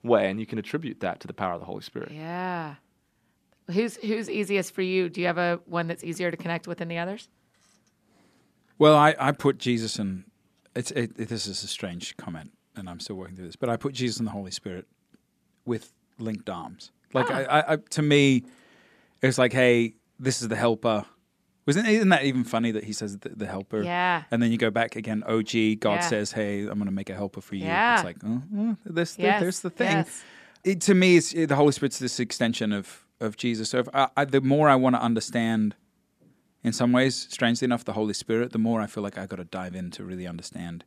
way, and you can attribute that to the power of the Holy Spirit. Yeah. Who's Who's easiest for you? Do you have a one that's easier to connect with than the others? Well, I I put Jesus in... it's it, this is a strange comment, and I'm still working through this, but I put Jesus and the Holy Spirit with linked arms. Like ah. I, I, I to me, it's like hey. This is the helper, wasn't isn't that even funny that he says the, the helper? Yeah, and then you go back again. Oh, O G God yeah. says, "Hey, I'm gonna make a helper for you." Yeah. it's like oh, oh, this. There's, yes. there's the thing. Yes. It, to me, it's, it, the Holy Spirit's this extension of of Jesus. So, I, I, the more I want to understand, in some ways, strangely enough, the Holy Spirit, the more I feel like I have gotta dive in to really understand